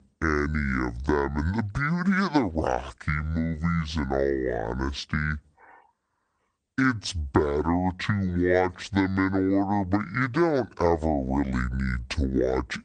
any of them. And the beauty of the Rocky movies, in all honesty, it's better to watch them in order, but you don't ever really need to watch